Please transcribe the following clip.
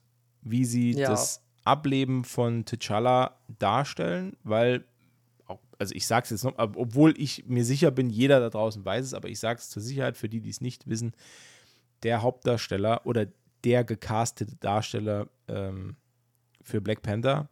wie sie ja. das Ableben von T'Challa darstellen, weil, also ich sag's jetzt noch, obwohl ich mir sicher bin, jeder da draußen weiß es, aber ich es zur Sicherheit für die, die es nicht wissen: der Hauptdarsteller oder der gecastete Darsteller für Black Panther